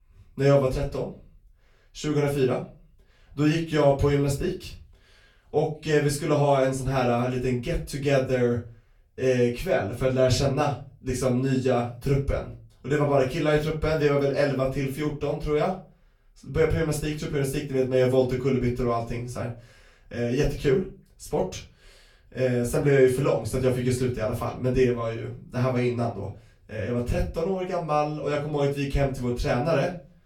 när jag var 13, 2004 Då gick jag på gymnastik och eh, vi skulle ha en sån här uh, liten get together eh, kväll för att lära känna liksom nya truppen och det var bara killar i truppen, vi var väl 11 till 14 tror jag Börja på gymnastik, truppgymnastik, ni vet man gör volter, kullerbytter och allting så här. Eh, Jättekul, sport Eh, sen blev jag ju för lång så att jag fick ju sluta i alla fall, men det var ju, det här var innan då eh, Jag var 13 år gammal och jag kommer ihåg att vi gick hem till vår tränare